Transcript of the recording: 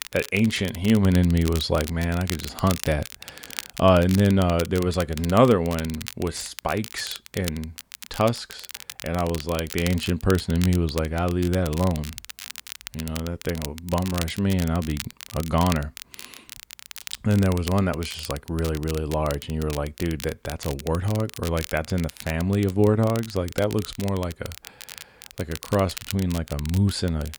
that ancient human in me was like, man, I could just hunt that. Uh, and then, uh, there was like another one with spikes and tusks. And I was like, the ancient person in me was like, I'll leave that alone. You know, that thing will bum rush me and I'll be a goner. And there was one that was just like really, really large. And you were like, dude, that that's a warthog or like that's in the family of warthogs. Like that looks more like a. Like a cross between, like, a moose and a.